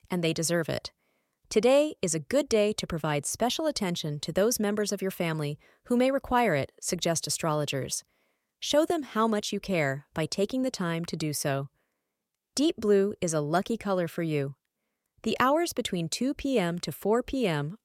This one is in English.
and they deserve it. Today is a good day to provide special attention to those members of your family who may require it, suggest astrologers. Show them how much you care by taking the time to do so. Deep blue is a lucky color for you. The hours between 2 p.m. to 4 p.m.